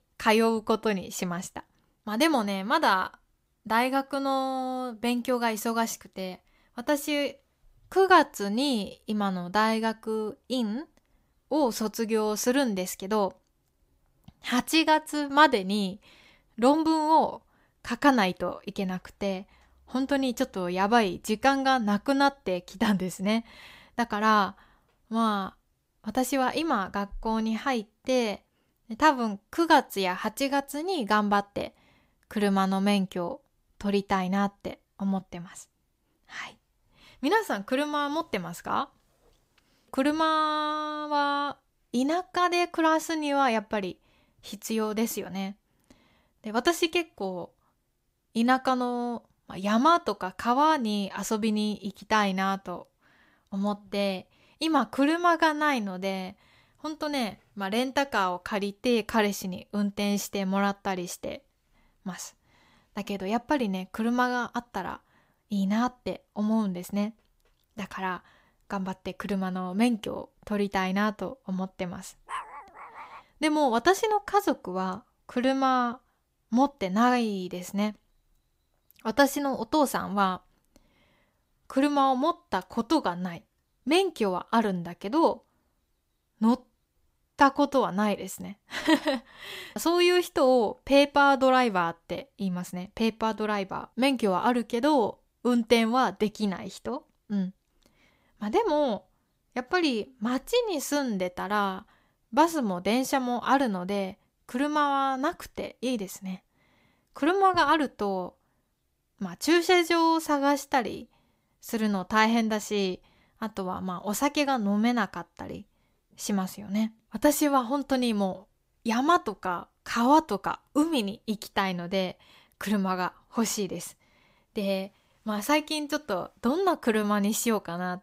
通うことにしました、まあでもねまだ大学の勉強が忙しくて私9月に今の大学院を卒業するんですけど8月までに論文を書かないといけなくて本当にちょっとやばい時間がなくなってきたんですねだからまあ私は今学校に入って多分9月や8月に頑張って車の免許を取りたいなって思ってます。はい。皆さん車持ってますか車は田舎で暮らすにはやっぱり必要ですよねで。私結構田舎の山とか川に遊びに行きたいなと思って今車がないので本当ね、まあ、レンタカーを借りて彼氏に運転してもらったりしてます。だけどやっぱりね、車があったらいいなって思うんですね。だから頑張って車の免許を取りたいなと思ってます。でも私の家族は車持ってないですね。私のお父さんは車を持ったことがない。免許はあるんだけど、乗ってない。そういう人をペーパードライバーって言いますねペーパードライバー免許はあるけど運転はできない人うん、まあ、でもやっぱり街に住んでたらバスも電車があると、まあ、駐車場を探したりするの大変だしあとはまあお酒が飲めなかったり。しますよね私は本当にもう山とか川とか海に行きたいので車が欲しいですで、まあ、最近ちょっとどんな車にしようかな